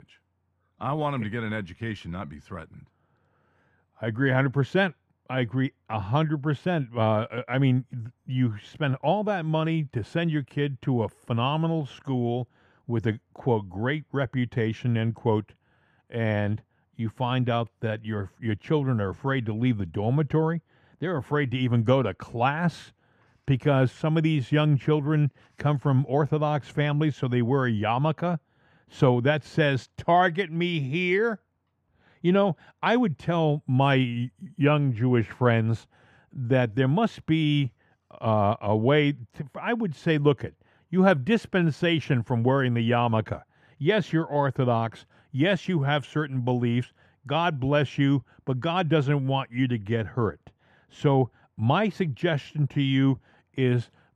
I want them okay. to get an education, not be threatened. I agree 100%. I agree 100%. Uh, I mean, you spend all that money to send your kid to a phenomenal school with a quote great reputation, end quote, and you find out that your, your children are afraid to leave the dormitory, they're afraid to even go to class. Because some of these young children come from Orthodox families, so they wear a yarmulke. So that says, "Target me here." You know, I would tell my young Jewish friends that there must be uh, a way. To, I would say, "Look at you have dispensation from wearing the yarmulke. Yes, you're Orthodox. Yes, you have certain beliefs. God bless you, but God doesn't want you to get hurt. So my suggestion to you." Is